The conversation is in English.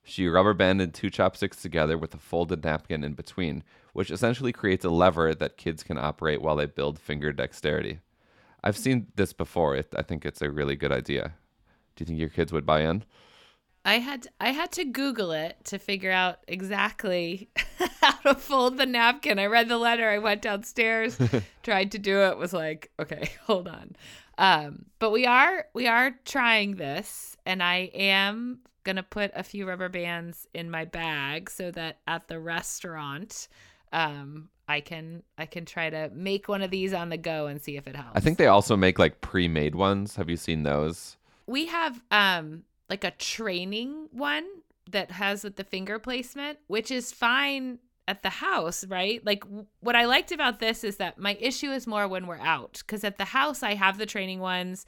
She rubber banded two chopsticks together with a folded napkin in between, which essentially creates a lever that kids can operate while they build finger dexterity. I've seen this before. It, I think it's a really good idea. Do you think your kids would buy in? I had I had to Google it to figure out exactly how to fold the napkin. I read the letter. I went downstairs, tried to do it, was like, okay, hold on. Um, but we are we are trying this and I am gonna put a few rubber bands in my bag so that at the restaurant, um, I can I can try to make one of these on the go and see if it helps. I think they also make like pre made ones. Have you seen those? We have um like a training one that has the finger placement, which is fine at the house, right? Like what I liked about this is that my issue is more when we're out, because at the house I have the training ones,